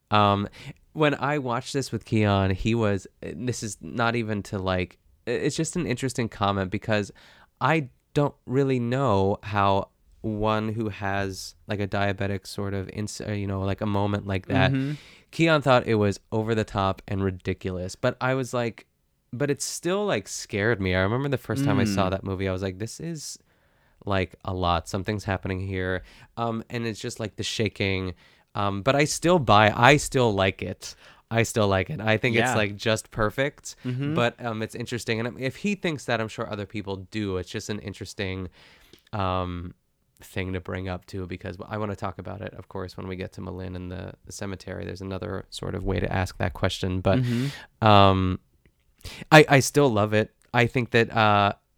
when I watched this with Keon, he was, this is not even to like, it's just an interesting comment because I don't really know how. One who has like a diabetic sort of, ins- uh, you know, like a moment like that. Mm-hmm. Keon thought it was over the top and ridiculous, but I was like, but it still like scared me. I remember the first time mm. I saw that movie, I was like, this is like a lot. Something's happening here, um, and it's just like the shaking. Um, but I still buy. I still like it. I still like it. I think yeah. it's like just perfect. Mm-hmm. But um, it's interesting. And if he thinks that, I'm sure other people do. It's just an interesting. Um, thing to bring up too, because I want to talk about it. Of course, when we get to Malin and the, the cemetery, there's another sort of way to ask that question, but, mm-hmm. um, I, I still love it. I think that,